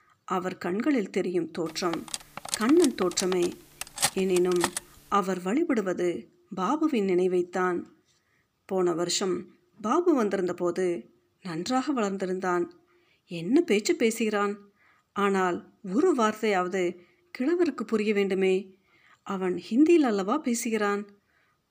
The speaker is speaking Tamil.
அவர் கண்களில் தெரியும் தோற்றம் கண்ணன் தோற்றமே எனினும் அவர் வழிபடுவது பாபுவின் நினைவைத்தான் போன வருஷம் பாபு வந்திருந்த போது நன்றாக வளர்ந்திருந்தான் என்ன பேச்சு பேசுகிறான் ஆனால் ஒரு வார்த்தையாவது கிழவருக்கு புரிய வேண்டுமே அவன் ஹிந்தியில் அல்லவா பேசுகிறான்